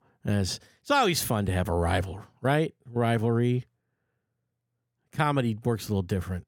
it's, it's always fun to have a rival right rivalry comedy works a little different